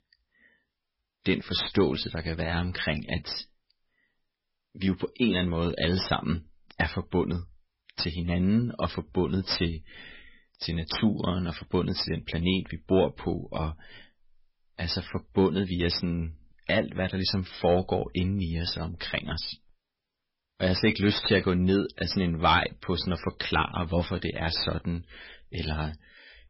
den forståelse, der kan være omkring, at vi jo på en eller anden måde alle sammen. Er forbundet til hinanden Og forbundet til, til naturen Og forbundet til den planet vi bor på Og altså forbundet via sådan Alt hvad der ligesom foregår Inden i os og omkring os Og jeg har slet ikke lyst til at gå ned Af sådan en vej på sådan at forklare Hvorfor det er sådan Eller